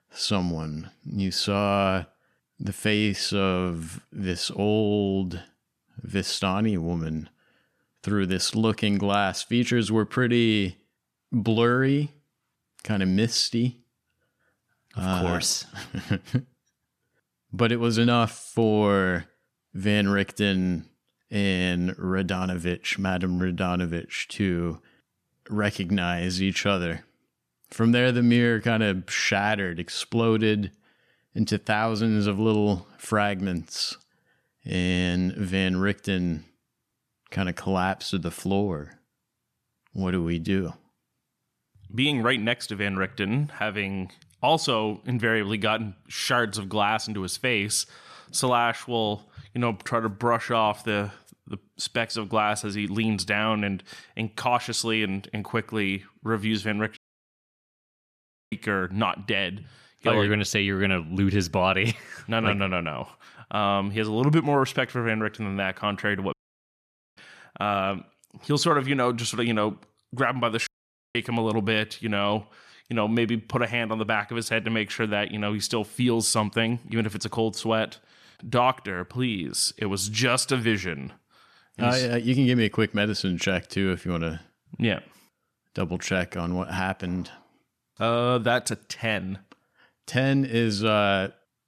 someone. You saw the face of this old Vistani woman through this looking glass. Features were pretty blurry, kind of misty. Of uh, course. But it was enough for Van Richten and Radonovich, Madame Radonovich, to recognize each other. From there, the mirror kind of shattered, exploded into thousands of little fragments, and Van Richten kind of collapsed to the floor. What do we do? Being right next to Van Richten, having. Also, invariably, gotten shards of glass into his face. Slash will, you know, try to brush off the the specks of glass as he leans down and and cautiously and and quickly reviews Van Richten awake or not dead. Oh, you're going to say you're going to loot his body? No, no, like, no, no, no. Um, he has a little bit more respect for Van Richten than that, contrary to what Uh, he'll sort of, you know, just sort of, you know, grab him by the shoulder, shake him a little bit, you know you know maybe put a hand on the back of his head to make sure that you know he still feels something even if it's a cold sweat doctor please it was just a vision uh, yeah, you can give me a quick medicine check too if you want to yeah double check on what happened uh, that's a 10 10 is uh,